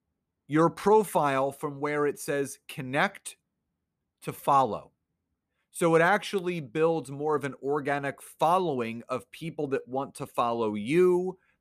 your profile from where it says connect to follow. So it actually builds more of an organic following of people that want to follow you.